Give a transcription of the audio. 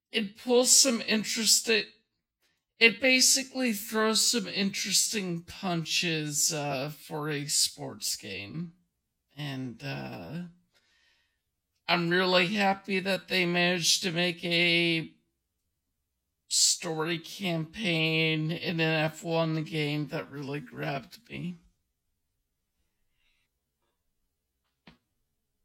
it pulls some interest it basically throws some interesting punches uh for a sports game. And uh I'm really happy that they managed to make a story campaign in an F1 game that really grabbed me.